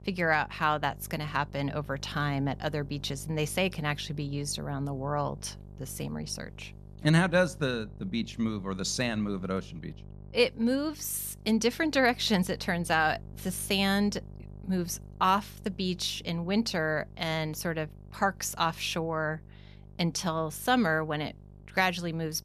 figure out how that's going to happen over time at other beaches and they say it can actually be used around the world the same research and how does the the beach move or the sand move at ocean beach it moves in different directions it turns out the sand moves off the beach in winter and sort of parks offshore until summer when it gradually moves